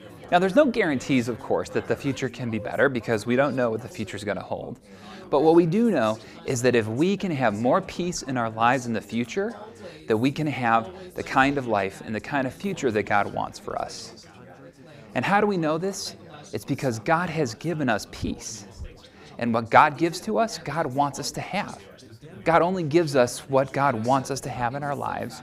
now there's no guarantees of course that the future can be better because we don't know what the future is going to hold but what we do know is that if we can have more peace in our lives in the future, that we can have the kind of life and the kind of future that God wants for us. And how do we know this? It's because God has given us peace. And what God gives to us, God wants us to have. God only gives us what God wants us to have in our lives.